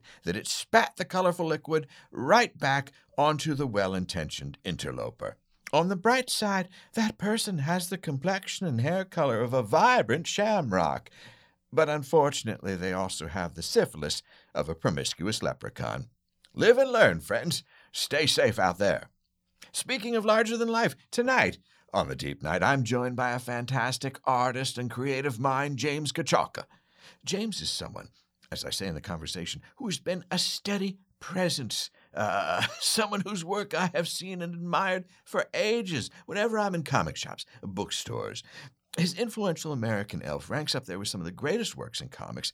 that it spat the colorful liquid right back onto the well-intentioned interloper. On the bright side, that person has the complexion and hair color of a vibrant shamrock, but unfortunately, they also have the syphilis of a promiscuous leprechaun. Live and learn, friends. Stay safe out there. Speaking of larger than life, tonight, on the deep night, I'm joined by a fantastic artist and creative mind, James Kachalka. James is someone, as I say in the conversation, who has been a steady presence, uh, someone whose work I have seen and admired for ages. Whenever I'm in comic shops, bookstores, his influential American elf ranks up there with some of the greatest works in comics,